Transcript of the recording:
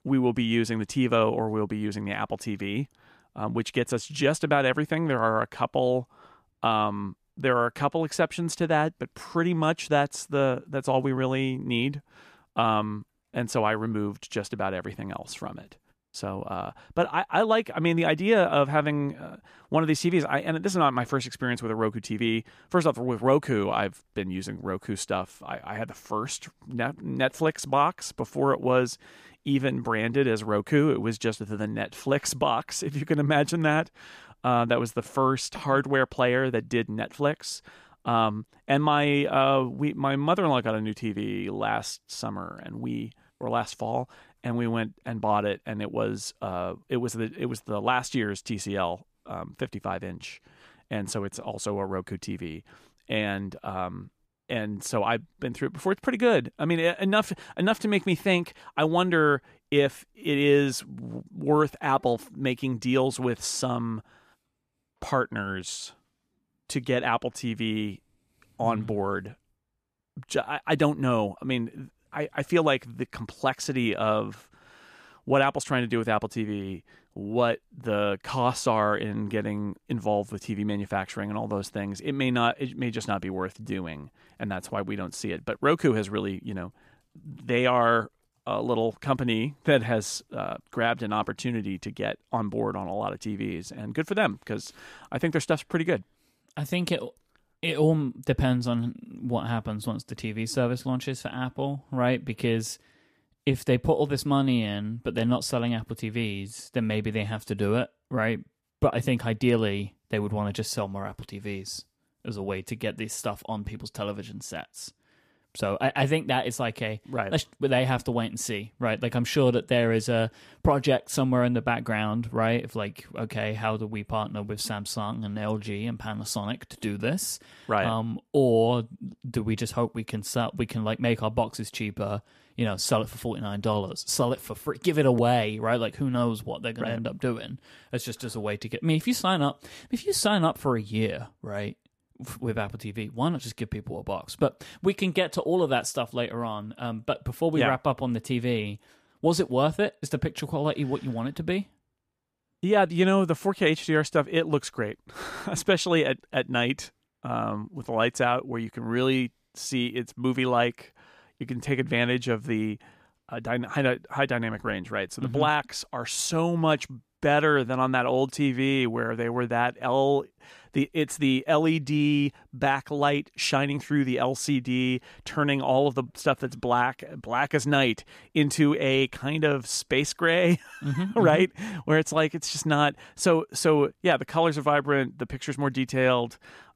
we will be using the TiVo or we'll be using the Apple TV, um, which gets us just about everything. There are a couple um there are a couple exceptions to that, but pretty much that's the that's all we really need, um, and so I removed just about everything else from it. So, uh, but I, I like I mean the idea of having uh, one of these TVs. I and this is not my first experience with a Roku TV. First off, with Roku, I've been using Roku stuff. I, I had the first net Netflix box before it was even branded as Roku. It was just the Netflix box, if you can imagine that. Uh, that was the first hardware player that did Netflix, um, and my uh, we, my mother in law got a new TV last summer, and we or last fall, and we went and bought it, and it was uh, it was the it was the last year's TCL, um, 55 inch, and so it's also a Roku TV, and um, and so I've been through it before. It's pretty good. I mean, enough enough to make me think. I wonder if it is worth Apple making deals with some. Partners to get Apple TV on board. I don't know. I mean, I feel like the complexity of what Apple's trying to do with Apple TV, what the costs are in getting involved with TV manufacturing and all those things, it may not, it may just not be worth doing. And that's why we don't see it. But Roku has really, you know, they are. A little company that has uh, grabbed an opportunity to get on board on a lot of TVs, and good for them because I think their stuff's pretty good. I think it it all depends on what happens once the TV service launches for Apple, right? Because if they put all this money in, but they're not selling Apple TVs, then maybe they have to do it, right? But I think ideally they would want to just sell more Apple TVs as a way to get this stuff on people's television sets. So, I, I think that is like a. Right. They have to wait and see, right? Like, I'm sure that there is a project somewhere in the background, right? Of like, okay, how do we partner with Samsung and LG and Panasonic to do this? Right. Um, or do we just hope we can sell, we can like make our boxes cheaper, you know, sell it for $49, sell it for free, give it away, right? Like, who knows what they're going right. to end up doing? It's just as a way to get. I mean, if you sign up, if you sign up for a year, right? With Apple TV, why not just give people a box? But we can get to all of that stuff later on. Um, but before we yeah. wrap up on the TV, was it worth it? Is the picture quality what you want it to be? Yeah, you know, the 4K HDR stuff, it looks great, especially at, at night um, with the lights out, where you can really see it's movie like. You can take advantage of the uh, dyna- high, high dynamic range, right? So mm-hmm. the blacks are so much better better than on that old TV where they were that l the it's the LED backlight shining through the LCD turning all of the stuff that's black black as night into a kind of space gray mm-hmm. right mm-hmm. where it's like it's just not so so yeah the colors are vibrant the pictures more detailed